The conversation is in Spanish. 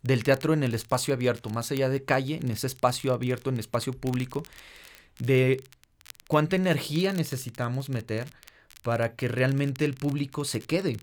del teatro en el espacio abierto, más allá de calle, en ese espacio abierto, en espacio público, de cuánta energía necesitamos meter para que realmente el público se quede.